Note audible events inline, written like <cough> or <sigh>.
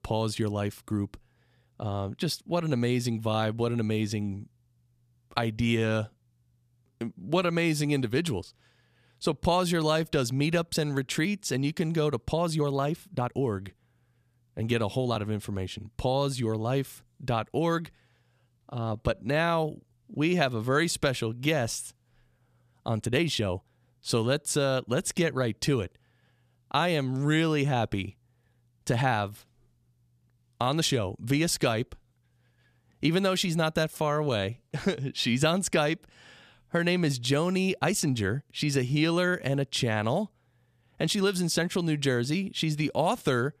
Pause Your Life group. Uh, just what an amazing vibe. What an amazing idea. What amazing individuals. So, Pause Your Life does meetups and retreats, and you can go to pauseyourlife.org. And get a whole lot of information pauseyourlife.org. Uh, but now we have a very special guest on today's show. so let's uh, let's get right to it. I am really happy to have on the show via Skype, even though she's not that far away. <laughs> she's on Skype. Her name is Joni Isinger. she's a healer and a channel, and she lives in central New Jersey. She's the author.